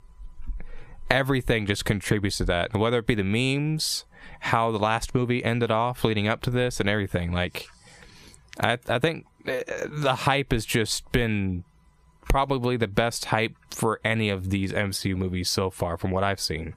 everything just contributes to that, whether it be the memes how the last movie ended off leading up to this and everything. Like I I think the hype has just been probably the best hype for any of these MCU movies so far from what I've seen.